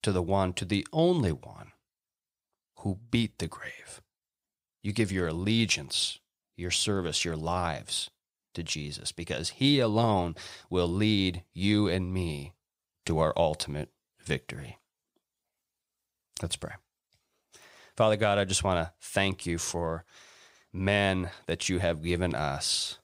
To the one, to the only one who beat the grave. You give your allegiance, your service, your lives to Jesus because He alone will lead you and me to our ultimate victory. Let's pray. Father God, I just want to thank you for men that you have given us,